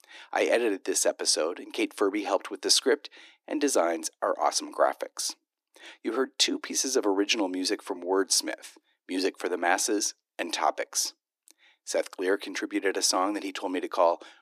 I edited this episode and Kate Furby helped with the script and designs our awesome graphics. You heard two pieces of original music from WordSmith, music for the masses and topics. Seth Clear contributed a song that he told me to call